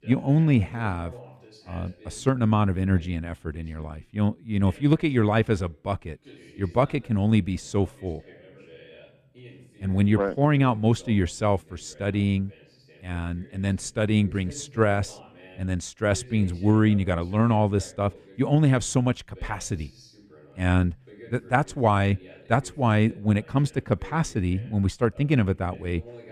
you only have uh, a certain amount of energy and effort in your life. You know, you know, if you look at your life as a bucket, your bucket can only be so full. And when you're right. pouring out most of yourself for studying, and, and then studying brings stress and then stress means worry and you got to learn all this stuff, you only have so much capacity and th- that's why that's why when it comes to capacity when we start thinking of it that way,